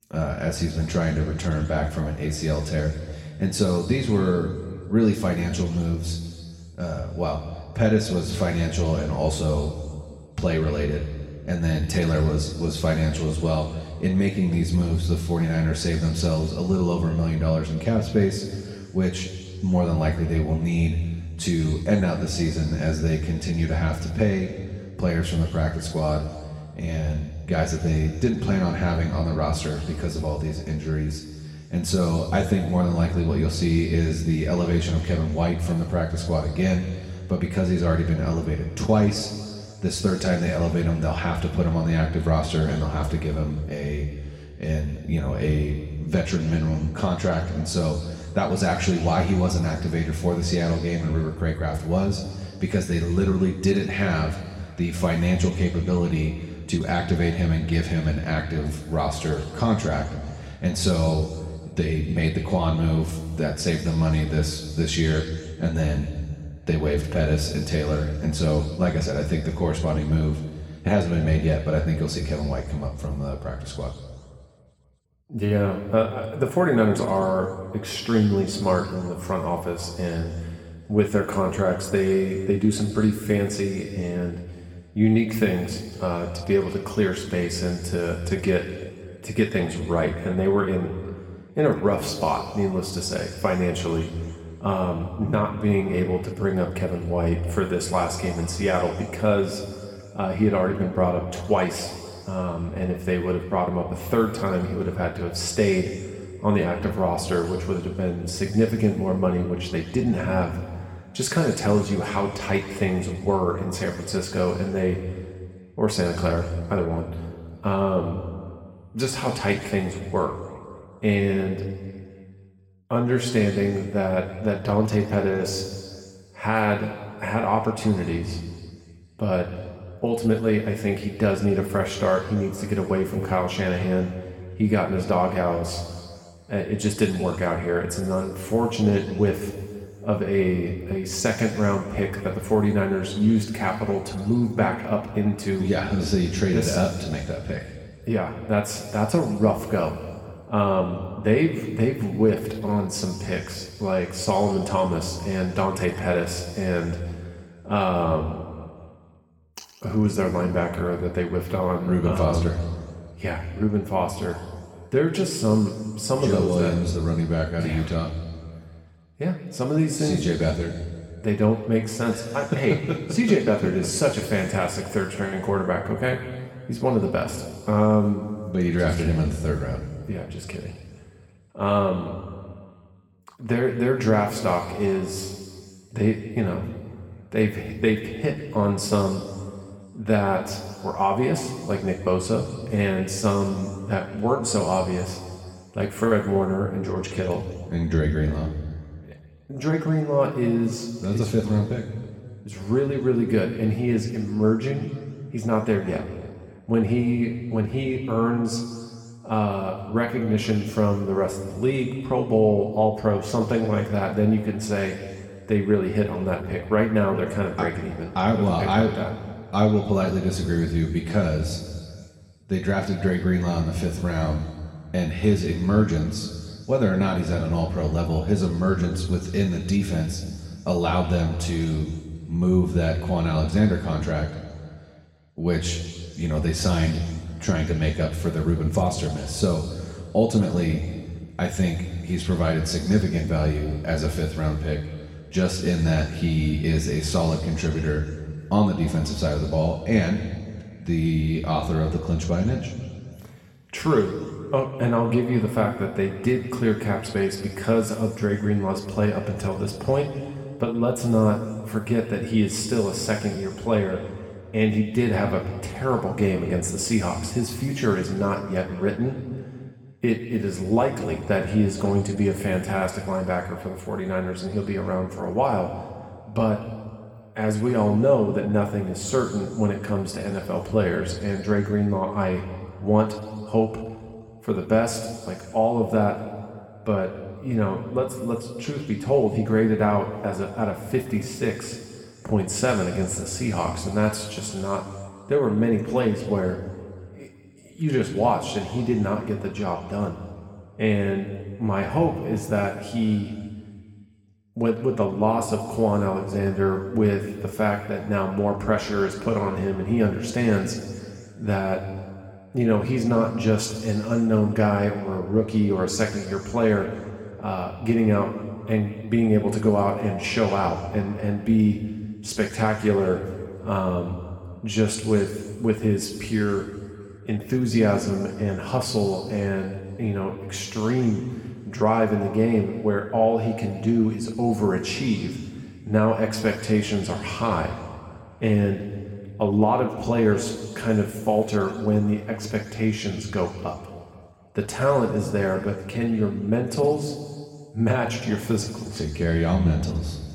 uh, as he's been trying to return back from an acl tear and so these were really financial moves uh well pettis was financial and also play related and then taylor was was financial as well in making these moves the 49ers saved themselves a little over a million dollars in cap space which more than likely they will need to end out the season as they continue to have to pay players from the practice squad and guys that they didn't plan on having on the roster because of all these injuries. And so I think more than likely what you'll see is the elevation of Kevin White from the practice squad again, but because he's already been elevated twice, this third time they elevate him, they'll have to put him on the active roster and they'll have to give him a and, you know, a veteran minimum contract. And so that was actually why he wasn't activated for the Seattle game and River Craycraft was because they literally didn't have the financial capability to activate him and give him an active roster contract. And so they made the Quan move that saved them money this this year. And then they waived Pettis and Taylor. And so like I said, I think the corresponding move it hasn't been made yet, but I think you'll see Kevin White come up from the practice squad. Yeah, uh, the 49ers are extremely smart in the front office and with their contracts, they they do some pretty fancy and unique things uh, to be able to clear space and to to get to get things right. And they were in in a rough spot, needless to say, financially um, not being able to bring up Kevin White for this last game in Seattle because uh, he had already been brought up twice. Um, and if they would have brought him up a third time he would have had to have stayed on the active roster which would have been significant more money which they didn't have just kind of tells you how tight things were in san francisco and they or santa clara either one um, just how tight things were and understanding that that dante pettis had had opportunities but Ultimately, I think he does need a fresh start. He needs to get away from Kyle Shanahan. He got in his doghouse. It just didn't work out here. It's an unfortunate whiff of a a second round pick that the 49ers used capital to move back up into Yeah, so you traded up to make that pick. Yeah, that's that's a rough go. Um, they've they've whiffed on some picks like Solomon Thomas and Dante Pettis and um, who was their linebacker that they whiffed on? Reuben um, Foster. Yeah, Reuben Foster. they are just some some Joe of those. Joe Williams, that, the running back out yeah. of Utah. Yeah, some of these things. C.J. Beathard. They don't make sense. I, hey, C.J. Beathard is such a fantastic third-string quarterback. Okay, he's one of the best. Um, but you drafted him in the third round. Yeah, just kidding. Um, their their draft stock is they you know they've they've hit on some that were obvious like nick bosa and some that weren't so obvious like fred warner and george kittle and dray greenlaw uh, Drake greenlaw is that's is, a fifth round pick he's really really good and he is emerging he's not there yet when he when he earns uh recognition from the rest of the league pro bowl all pro something like that then you can say they really hit on that pick right now they're kind of breaking I, even with i well, a pick i like that I will politely disagree with you because they drafted Dre Greenlaw in the fifth round, and his emergence, whether or not he's at an all-pro level, his emergence within the defense allowed them to move that Quan Alexander contract, which you know they signed trying to make up for the Reuben Foster miss. So ultimately, I think he's provided significant value as a fifth-round pick, just in that he is a solid contributor. On the defensive side of the ball and the author of the clinch by an inch. True. Oh, and I'll give you the fact that they did clear cap space because of Dre Greenlaw's play up until this point. But let's not forget that he is still a second-year player and he did have a terrible game against the Seahawks. His future is not yet written. It it is likely that he is going to be a fantastic linebacker for the 49ers and he'll be around for a while. But as we all know that nothing is certain when it comes to NFL players and Dre Greenlaw, I want hope for the best, like all of that. But you know, let's, let's truth be told. He graded out as a, at a 56.7 against the Seahawks. And that's just not, there were many plays where it, you just watched and he did not get the job done. And my hope is that he, with with the loss of Quan Alexander, with the fact that now more pressure is put on him, and he understands that you know he's not just an unknown guy or a rookie or a second year player, uh, getting out and being able to go out and show out and and be spectacular, um, just with with his pure enthusiasm and hustle and you know extreme. Drive in the game where all he can do is overachieve. Now, expectations are high, and a lot of players kind of falter when the expectations go up. The talent is there, but can your mentals match your physicals? Take care of y'all mentals.